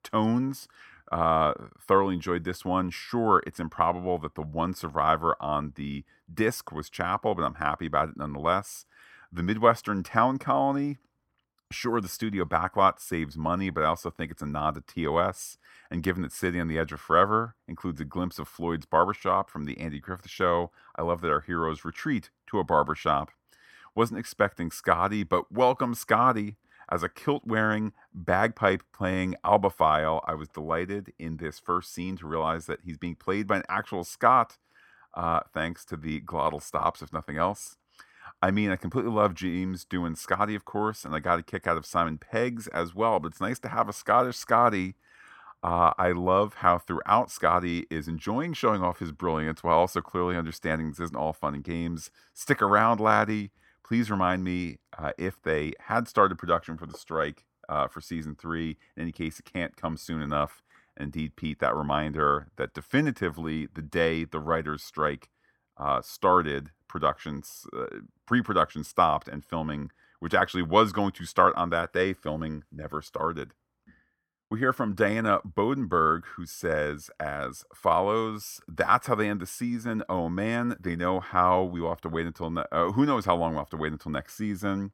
tones. Uh, thoroughly enjoyed this one. Sure, it's improbable that the one survivor on the disc was Chapel, but I'm happy about it nonetheless. The Midwestern Town Colony. Sure, the studio backlot saves money, but I also think it's a nod to TOS. And given it's sitting on the edge of forever, includes a glimpse of Floyd's barbershop from the Andy Griffith show, I love that our heroes retreat to a barbershop. Wasn't expecting Scotty, but welcome Scotty! As a kilt-wearing, bagpipe-playing albophile, I was delighted in this first scene to realize that he's being played by an actual Scot, uh, thanks to the glottal stops, if nothing else. I mean, I completely love James doing Scotty, of course, and I got a kick out of Simon Peggs as well, but it's nice to have a Scottish Scotty. Uh, I love how throughout Scotty is enjoying showing off his brilliance while also clearly understanding this isn't all fun and games. Stick around, Laddie. Please remind me uh, if they had started production for the strike uh, for season three. In any case, it can't come soon enough. And indeed, Pete, that reminder that definitively the day the writer's strike. Uh, started production uh, pre-production stopped and filming which actually was going to start on that day filming never started we hear from Diana Bodenberg, who says as follows, That's how they end the season. Oh man, they know how we'll have to wait until... Ne- uh, who knows how long we'll have to wait until next season.